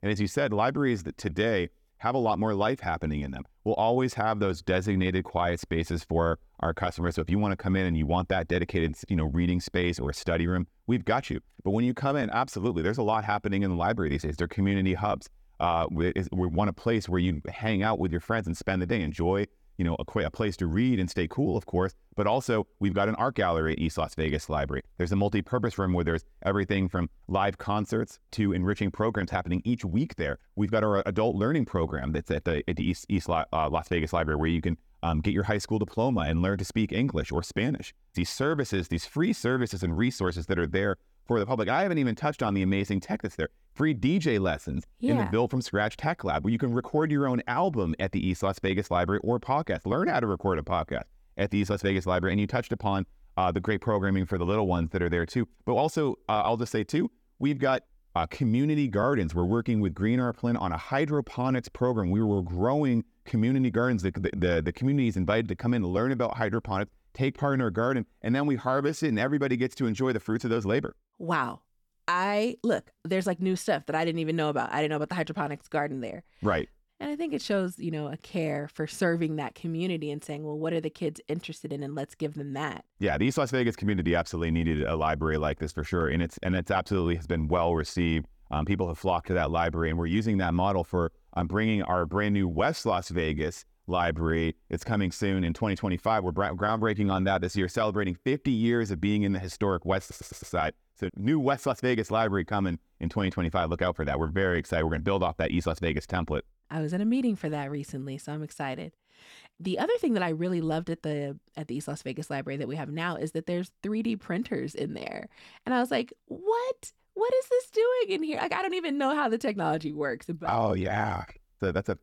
And as you said, libraries that today have a lot more life happening in them. We'll always have those designated quiet spaces for our customers. So if you want to come in and you want that dedicated, you know, reading space or study room, we've got you. But when you come in, absolutely, there's a lot happening in the library these days. They're community hubs. Uh, we want a place where you hang out with your friends and spend the day, enjoy. You know, a, qu- a place to read and stay cool, of course, but also we've got an art gallery at East Las Vegas Library. There's a multi purpose room where there's everything from live concerts to enriching programs happening each week there. We've got our adult learning program that's at the, at the East, East La- uh, Las Vegas Library where you can um, get your high school diploma and learn to speak English or Spanish. These services, these free services and resources that are there. The public. I haven't even touched on the amazing tech that's there. Free DJ lessons yeah. in the Build From Scratch Tech Lab where you can record your own album at the East Las Vegas Library or podcast. Learn how to record a podcast at the East Las Vegas Library. And you touched upon uh, the great programming for the little ones that are there too. But also, uh, I'll just say too, we've got uh, community gardens. We're working with Green R. on a hydroponics program. We were growing community gardens. The, the, the community is invited to come in and learn about hydroponics take part in our garden and then we harvest it and everybody gets to enjoy the fruits of those labor wow i look there's like new stuff that i didn't even know about i didn't know about the hydroponics garden there right and i think it shows you know a care for serving that community and saying well what are the kids interested in and let's give them that yeah the east las vegas community absolutely needed a library like this for sure and it's and it's absolutely has been well received um, people have flocked to that library and we're using that model for um, bringing our brand new west las vegas Library. It's coming soon in 2025. We're bra- groundbreaking on that this year. Celebrating 50 years of being in the historic West Side. So, new West Las Vegas Library coming in 2025. Look out for that. We're very excited. We're going to build off that East Las Vegas template. I was in a meeting for that recently, so I'm excited. The other thing that I really loved at the at the East Las Vegas Library that we have now is that there's 3D printers in there, and I was like, "What? What is this doing in here? Like, I don't even know how the technology works." But- oh, yeah. A, that's a